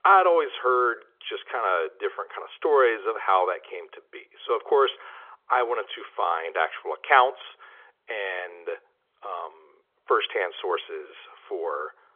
i'd always heard just kind of different kind of stories of how that came to be so of course i wanted to find actual accounts and um, firsthand sources for